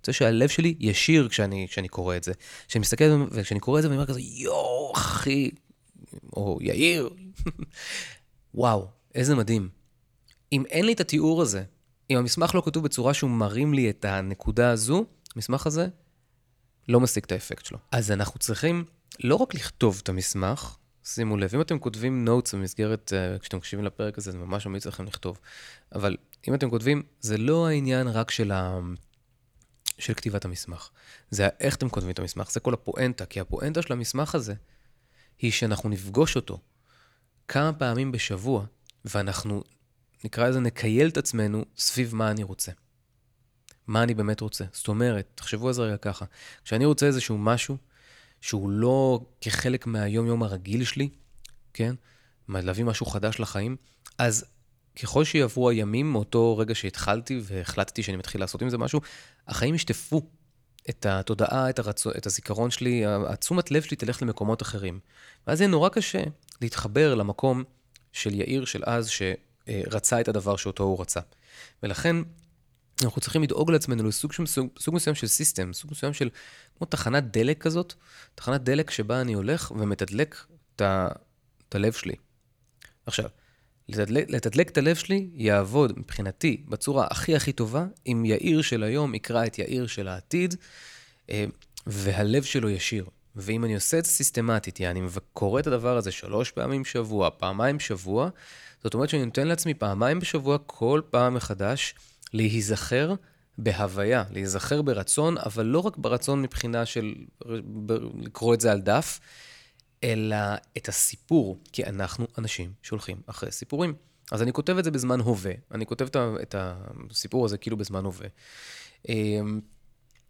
שהלב שלי ישיר כשאני, כשאני קורא את זה. כשאני מסתכל, וכשאני קורא את זה, ואני אומר כזה, יואו, אחי, או יאיר. וואו, איזה מדהים. אם אין לי את התיאור הזה, אם המסמך לא כתוב בצורה שהוא מרים לי את הנקודה הזו, המסמך הזה לא מסיק את האפקט שלו. אז אנחנו צריכים לא רק לכתוב את המסמך, שימו לב, אם אתם כותבים notes במסגרת, כשאתם uh, מקשיבים לפרק הזה, זה ממש המליץ לכם לכתוב, אבל אם אתם כותבים, זה לא העניין רק של, ה... של כתיבת המסמך, זה איך אתם כותבים את המסמך, זה כל הפואנטה, כי הפואנטה של המסמך הזה, היא שאנחנו נפגוש אותו כמה פעמים בשבוע, ואנחנו... נקרא לזה, נקייל את עצמנו סביב מה אני רוצה. מה אני באמת רוצה. זאת אומרת, תחשבו על זה רגע ככה, כשאני רוצה איזשהו משהו שהוא לא כחלק מהיום-יום הרגיל שלי, כן? מלהביא משהו חדש לחיים, אז ככל שיעברו הימים מאותו רגע שהתחלתי והחלטתי שאני מתחיל לעשות עם זה משהו, החיים ישטפו את התודעה, את, הרצוע, את הזיכרון שלי, התשומת לב שלי תלך למקומות אחרים. ואז יהיה נורא קשה להתחבר למקום של יאיר של אז, ש... רצה את הדבר שאותו הוא רצה. ולכן, אנחנו צריכים לדאוג לעצמנו לסוג שם, סוג, סוג מסוים של סיסטם, סוג מסוים של כמו תחנת דלק כזאת, תחנת דלק שבה אני הולך ומתדלק את הלב שלי. עכשיו, לתדלק את הלב שלי יעבוד מבחינתי בצורה הכי הכי טובה, אם יאיר של היום יקרא את יאיר של העתיד, והלב שלו ישיר. ואם אני עושה את זה סיסטמטית, yani אני קורא את הדבר הזה שלוש פעמים שבוע, פעמיים שבוע, זאת אומרת שאני נותן לעצמי פעמיים בשבוע, כל פעם מחדש, להיזכר בהוויה, להיזכר ברצון, אבל לא רק ברצון מבחינה של ב... לקרוא את זה על דף, אלא את הסיפור, כי אנחנו אנשים שהולכים אחרי סיפורים. אז אני כותב את זה בזמן הווה, אני כותב את הסיפור הזה כאילו בזמן הווה.